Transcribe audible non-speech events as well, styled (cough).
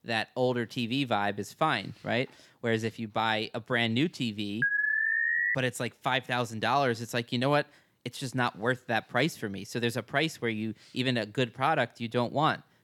that older TV vibe is fine, right? (laughs) Whereas if you buy a brand new TV, but it's like $5,000, it's like, You know what? it's just not worth that price for me so there's a price where you even a good product you don't want